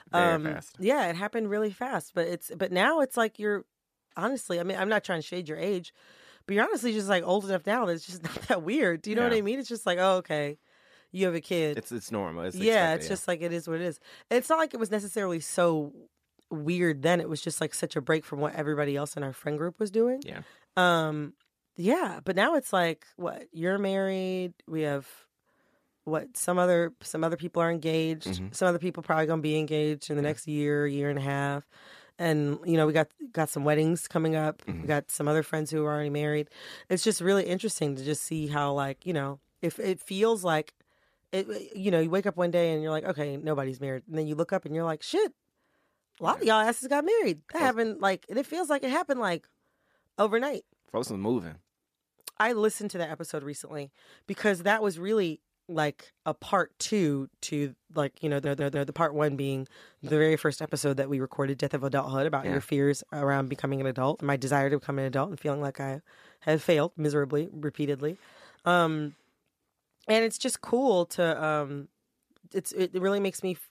fast. yeah it happened really fast but it's but now it's like you're honestly i mean i'm not trying to shade your age be honestly, just like old enough now. That it's just not that weird. Do you know yeah. what I mean? It's just like, oh okay, you have a kid. It's it's normal. Yeah, it's it, yeah. just like it is what it is. It's not like it was necessarily so weird then. It was just like such a break from what everybody else in our friend group was doing. Yeah, Um yeah. But now it's like, what you're married. We have what some other some other people are engaged. Mm-hmm. Some other people probably gonna be engaged in the yeah. next year, year and a half. And you know, we got got some weddings coming up. Mm-hmm. We got some other friends who are already married. It's just really interesting to just see how like, you know, if it feels like it, you know, you wake up one day and you're like, Okay, nobody's married. And then you look up and you're like, Shit, a lot yeah. of y'all asses got married. That Gross. happened like and it feels like it happened like overnight. Folks was moving. I listened to that episode recently because that was really like a part two to like you know the part one being the very first episode that we recorded death of adulthood about yeah. your fears around becoming an adult and my desire to become an adult and feeling like i have failed miserably repeatedly um, and it's just cool to um, it's it really makes me